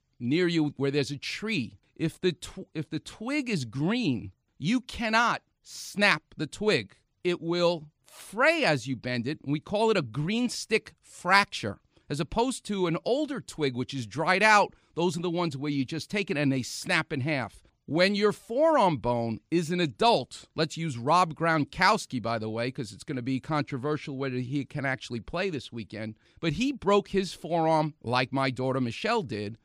near you where there's a tree. If the, tw- if the twig is green, you cannot snap the twig. It will fray as you bend it. We call it a green stick fracture. As opposed to an older twig, which is dried out, those are the ones where you just take it and they snap in half. When your forearm bone is an adult, let's use Rob Gronkowski by the way, because it's gonna be controversial whether he can actually play this weekend. But he broke his forearm like my daughter Michelle did,